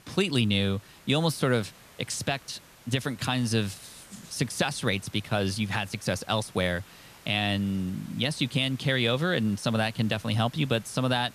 new. You almost sort of expect different kinds of success rates because you've had success elsewhere. And yes, you can carry over, and some of that can definitely help you, but some of that,